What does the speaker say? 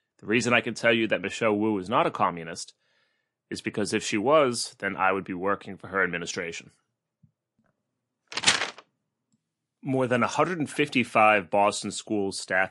the reason I can tell you that Michelle Wu is not a communist is because if she was, then I would be working for her administration. More than 155 Boston school staff